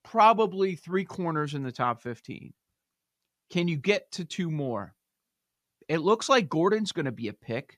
probably three corners in the top 15. Can you get to two more? It looks like Gordon's going to be a pick.